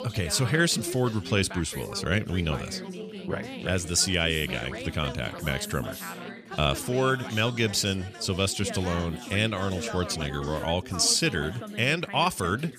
okay, so Harrison Ford replaced Bruce Willis, right? We know this, right? right. As the CIA guy, the contact, Max Drummer. Uh, Ford, Mel Gibson, Sylvester Stallone, and Arnold Schwarzenegger were all considered and offered.